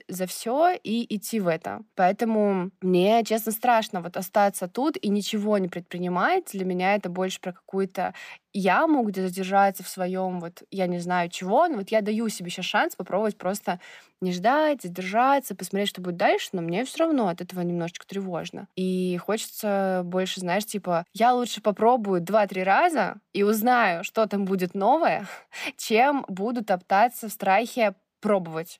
за все и идти в это. Поэтому мне, честно, страшно вот остаться тут и ничего не предпринимать. Для меня это больше про какую-то яму, где задержаться в своем вот я не знаю чего, но вот я даю себе сейчас шанс попробовать просто не ждать, задержаться, посмотреть, что будет дальше, но мне все равно от этого немножечко тревожно. И хочется больше, знаешь, типа, я лучше попробую два-три раза и узнаю, что там будет новое, чем буду топтаться в страхе